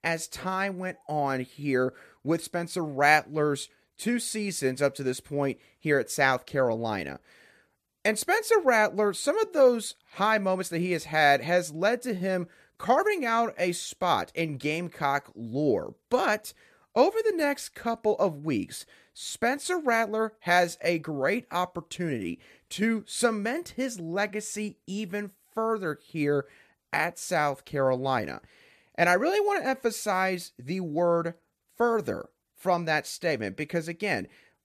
as time went on here with Spencer Rattler's two seasons up to this point here at South Carolina. And Spencer Rattler, some of those high moments that he has had has led to him carving out a spot in Gamecock lore. But. Over the next couple of weeks, Spencer Rattler has a great opportunity to cement his legacy even further here at South Carolina. And I really want to emphasize the word further from that statement because, again,